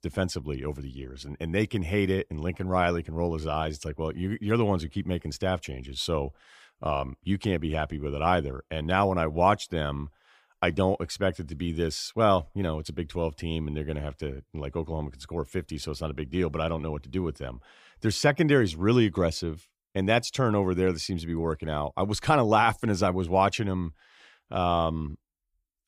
defensively over the years. And and they can hate it, and Lincoln Riley can roll his eyes. It's like, well, you, you're the ones who keep making staff changes, so um, you can't be happy with it either. And now when I watch them. I don't expect it to be this, well, you know, it's a Big 12 team and they're going to have to, like, Oklahoma can score 50, so it's not a big deal, but I don't know what to do with them. Their secondary is really aggressive, and that's turnover there that seems to be working out. I was kind of laughing as I was watching them. Um,